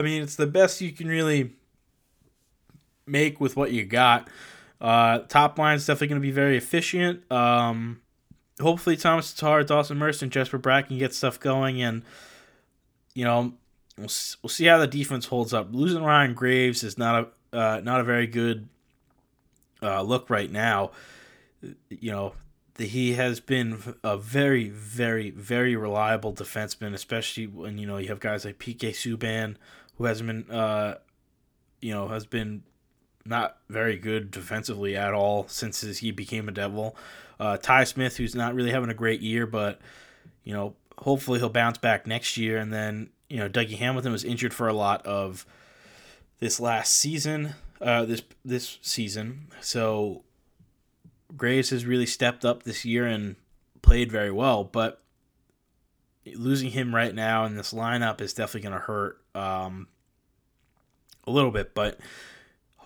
mean, it's the best you can really make with what you got. Uh, top line is definitely going to be very efficient. Um, hopefully, Thomas Tatar, Dawson Mercer, and Jesper Brack can get stuff going, and you know. We'll see how the defense holds up. Losing Ryan Graves is not a uh, not a very good uh, look right now. You know he has been a very very very reliable defenseman, especially when you know you have guys like PK Subban who hasn't been, uh, you know, has been not very good defensively at all since he became a Devil. Uh, Ty Smith, who's not really having a great year, but you know, hopefully he'll bounce back next year and then. You know, Dougie Hamilton was injured for a lot of this last season. Uh, this this season, so Grace has really stepped up this year and played very well. But losing him right now in this lineup is definitely going to hurt um, a little bit. But